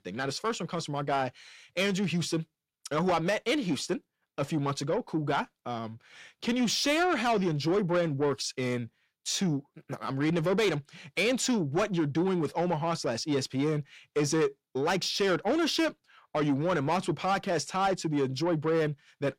now this first one comes from our guy andrew houston now, who I met in Houston a few months ago. Cool guy. Um, Can you share how the Enjoy brand works in to, I'm reading the verbatim, and to what you're doing with Omaha slash ESPN? Is it like shared ownership? Are you one wanting multiple podcasts tied to the Enjoy brand that